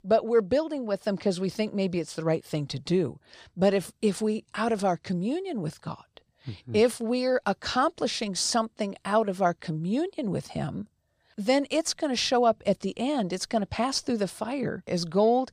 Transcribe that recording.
but we're building with them because we think maybe it's the right thing to do but if if we out of our communion with god. Mm-hmm. If we're accomplishing something out of our communion with him, then it's going to show up at the end. It's going to pass through the fire as gold